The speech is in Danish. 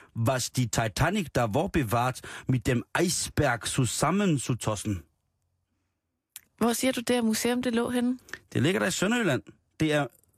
was die Titanic davor bewahrt, mit dem Eisberg zusammenzutossen. Hvor siger du, det her museum, det lå henne? Det ligger der i Sønderjylland. Det er